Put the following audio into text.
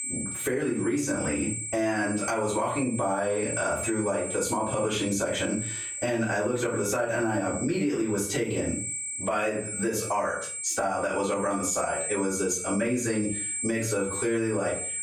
fairly recently and i was walking by uh, through like the small publishing section and i looked over the side and i immediately was taken by this art style that was over on the side, it was this amazing mix of clearly like